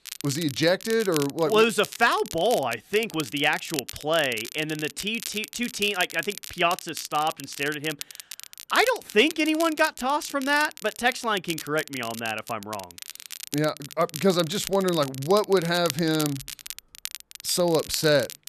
was he ejected or what? well it was a foul ball i think was the actual play and then the t- t- two team like, i think piazza stopped and stared at him i don't think anyone got tossed from that but Textline can correct me on that if i'm wrong yeah because i'm just wondering like what would have him so upset